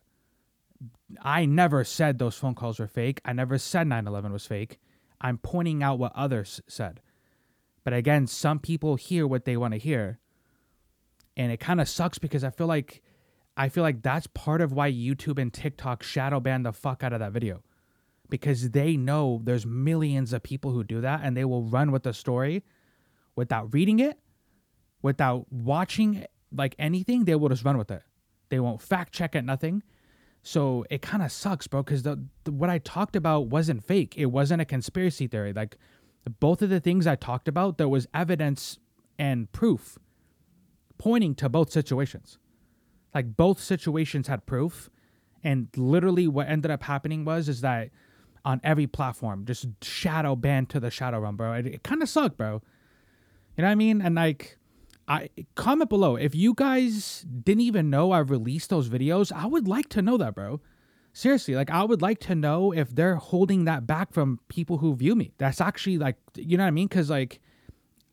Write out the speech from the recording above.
i never said those phone calls were fake i never said 9-11 was fake i'm pointing out what others said but again some people hear what they want to hear and it kind of sucks because i feel like i feel like that's part of why youtube and tiktok shadow ban the fuck out of that video because they know there's millions of people who do that and they will run with the story Without reading it, without watching like anything, they will just run with it. They won't fact check at nothing. So it kind of sucks, bro. Because the, the what I talked about wasn't fake. It wasn't a conspiracy theory. Like both of the things I talked about, there was evidence and proof pointing to both situations. Like both situations had proof. And literally, what ended up happening was is that on every platform, just shadow ban to the shadow run, bro. It, it kind of sucked, bro. You know what I mean? And like, I comment below if you guys didn't even know I released those videos. I would like to know that, bro. Seriously, like, I would like to know if they're holding that back from people who view me. That's actually like, you know what I mean? Because like,